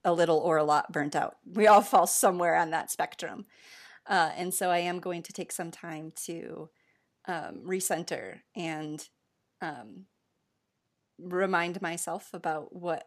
a little or a lot burnt out. We all fall somewhere on that spectrum, uh, and so I am going to take some time to um, recenter and um, remind myself about what